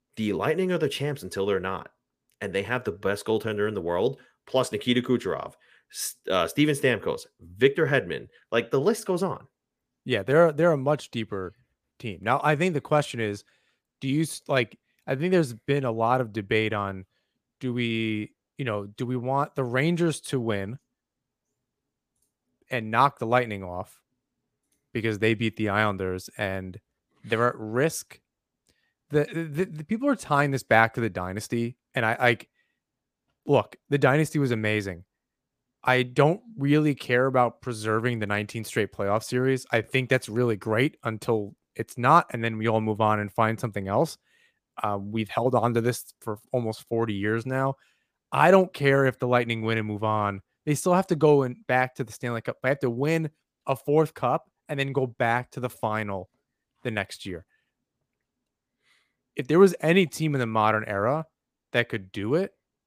the Lightning are the champs until they're not, and they have the best goaltender in the world, plus Nikita Kucherov, uh, Steven Stamkos, Victor Hedman. Like the list goes on. Yeah, they're they're a much deeper team. Now I think the question is, do you like? I think there's been a lot of debate on do we, you know, do we want the Rangers to win and knock the Lightning off? because they beat the islanders and they're at risk. The, the the people are tying this back to the dynasty. and i, like, look, the dynasty was amazing. i don't really care about preserving the 19 straight playoff series. i think that's really great until it's not, and then we all move on and find something else. Uh, we've held on to this for almost 40 years now. i don't care if the lightning win and move on. they still have to go and back to the stanley cup. i have to win a fourth cup. And then go back to the final the next year. If there was any team in the modern era that could do it,